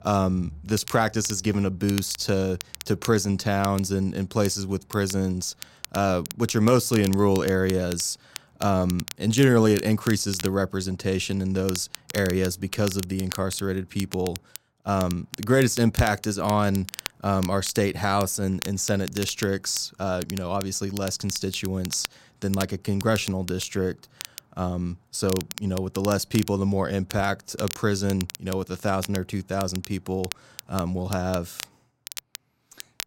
Um, this practice has given a boost to to prison towns and in places with prisons, uh, which are mostly in rural areas. Um, and generally, it increases the representation in those areas because of the incarcerated people. Um, the greatest impact is on. Um, our state house and, and Senate districts, uh, you know, obviously less constituents than like a congressional district. Um, so you know, with the less people the more impact a prison, you know, with a thousand or two thousand people um, will have.